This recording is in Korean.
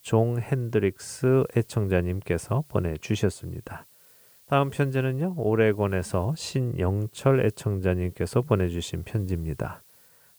종 핸드릭스 애청자님께서 보내주셨습니다. 다음 편지는요. 오레곤에서 신 영철 애청자님께서 보내주신 편지입니다.